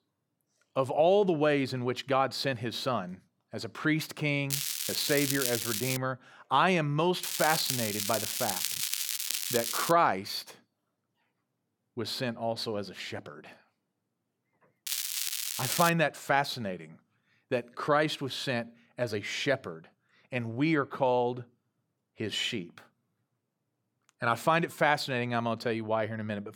of all the ways in which God sent his son as a priest, king, as savior, as redeemer, I am most fascinated by the fact that Christ was sent also as a shepherd. I find that fascinating that Christ was sent as a shepherd, and we are called his sheep. And I find it fascinating. I'm going to tell you why here in a minute, but